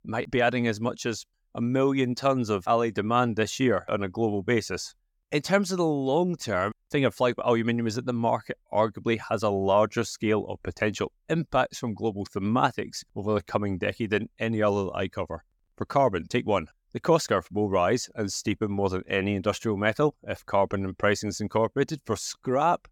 Might be adding as much as a million tons of allied demand this year on a global basis. In terms of the long term thing of flight about aluminium is that the market arguably has a larger scale of potential impacts from global thematics over the coming decade than any other that I cover. For carbon, take one. The cost curve will rise and steepen more than any industrial metal if carbon and pricing is incorporated. For scrap,